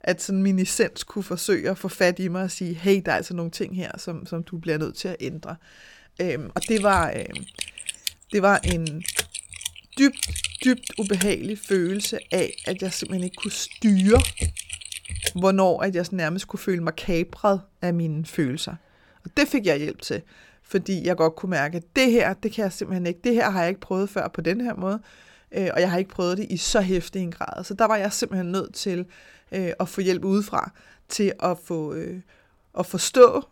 at sådan min essens kunne forsøge at få fat i mig og sige, hey, der er altså nogle ting her, som, som du bliver nødt til at ændre. Øhm, og det var, øhm, det var en dybt, dybt ubehagelig følelse af, at jeg simpelthen ikke kunne styre, hvornår at jeg nærmest kunne føle mig kapret af mine følelser. Og det fik jeg hjælp til, fordi jeg godt kunne mærke, at det her, det kan jeg simpelthen ikke. Det her har jeg ikke prøvet før på den her måde, øh, og jeg har ikke prøvet det i så hæftig en grad. Så der var jeg simpelthen nødt til øh, at få hjælp udefra til at få... Øh, at forstå,